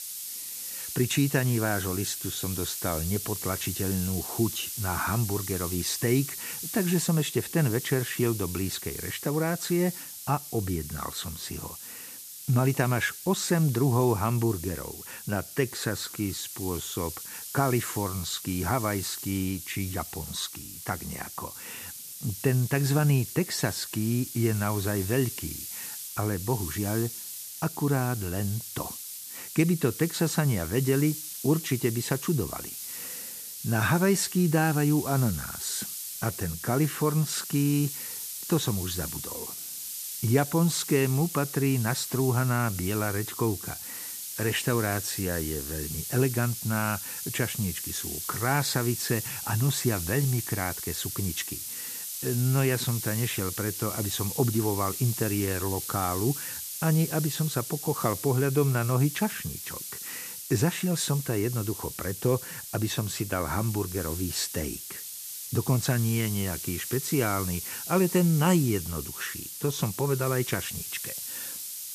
Pri čítaní vášho listu som dostal nepotlačiteľnú chuť na hamburgerový steak, takže som ešte v ten večer šiel do blízkej reštaurácie a objednal som si ho. Mali tam až 8 druhov hamburgerov na texaský spôsob, kalifornský, havajský či japonský, tak nejako. Ten tzv. texaský je naozaj veľký, ale bohužiaľ akurát len to. Keby to texasania vedeli, určite by sa čudovali. Na havajský dávajú ananás a ten kalifornský, to som už zabudol. Japonskému patrí nastrúhaná biela reďkovka. Reštaurácia je veľmi elegantná, čašničky sú krásavice a nosia veľmi krátke sukničky. No ja som tam nešiel preto, aby som obdivoval interiér lokálu, ani aby som sa pokochal pohľadom na nohy čašníčok. Zašiel som ta jednoducho preto, aby som si dal hamburgerový steak. Dokonca nie je nejaký špeciálny, ale ten najjednoduchší. To som povedal aj čašníčke.